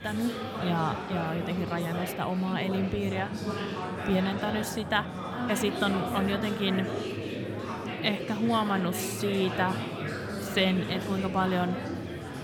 ja, ja jotenkin rajannut sitä omaa elinpiiriä, pienentänyt sitä. Ja sitten on, on jotenkin ehkä huomannut siitä sen, että kuinka paljon